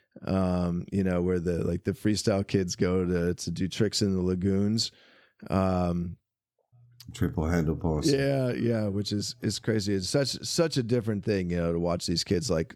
um you know where the like the freestyle kids go to to do tricks in the lagoons um triple handle balls yeah yeah, which is is crazy it's such such a different thing you know to watch these kids like